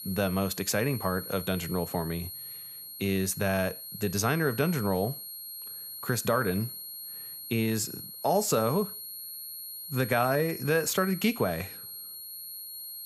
the most exciting part of dungeon roll for me is that the designer of dungeon roll chris darden is also the guy that started Geekway.